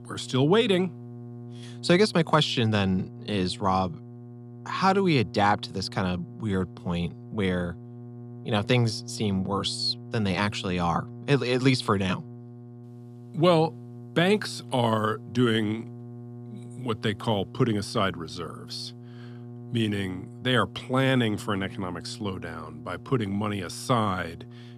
we're still waiting so i guess my question then is rob how do we adapt to this kind of weird point where you know things seem worse than they actually are at, at least for now well banks are doing what they call putting aside reserves meaning they are planning for an economic slowdown by putting money aside